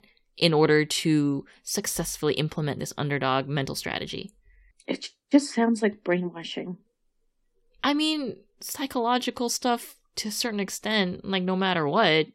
in order to successfully implement this underdog mental strategy it just sounds like brainwashing i mean Psychological stuff to a certain extent. Like no matter what,